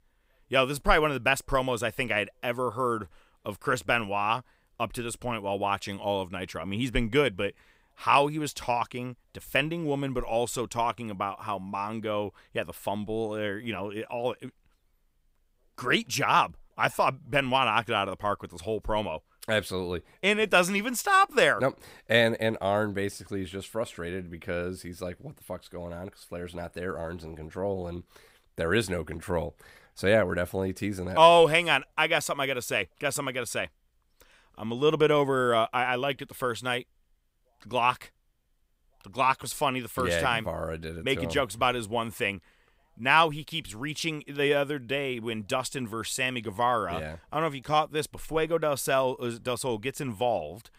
yo, this is probably one of the best promos I think I had ever heard of Chris Benoit up to this point while watching all of Nitro. I mean, he's been good, but how he was talking, defending woman, but also talking about how Mongo, yeah, the fumble, or you know, it all. It, Great job. I thought Benoit knocked it out of the park with his whole promo. Absolutely. And it doesn't even stop there. Nope. And and Arn basically is just frustrated because he's like, what the fuck's going on? Because Flair's not there. Arn's in control. And there is no control. So, yeah, we're definitely teasing that. Oh, hang on. I got something I got to say. Got something I got to say. I'm a little bit over. Uh, I, I liked it the first night. The Glock. The Glock was funny the first yeah, time. Barra did it Making jokes him. about his one thing. Now he keeps reaching. The other day, when Dustin versus Sammy Guevara, yeah. I don't know if you caught this, but Fuego del Sol, del Sol gets involved,